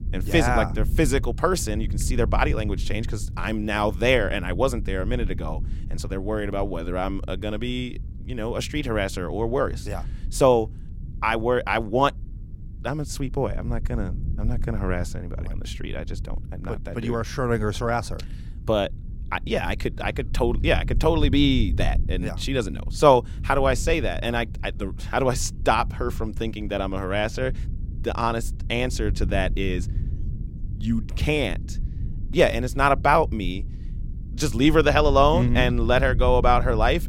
and phys- yeah. like their physical person, you can see their body language change because I'm now there and I wasn't there a minute ago, and so they're worried about whether I'm uh, gonna be, you know, a street harasser or worse. Yeah. So I worry I want I'm a sweet boy. I'm not gonna I'm not gonna harass anybody like, on the street. I just don't. I'm but, not that. But deep. you are a Schrodinger's harasser. But I, yeah, I could I could totally yeah I could totally be that, and yeah. it, she doesn't know. So how do I say that? And I, I the, how do I stop her from thinking that I'm a harasser? the honest answer to that is you can't yeah and it's not about me just leave her the hell alone mm-hmm. and let her go about her life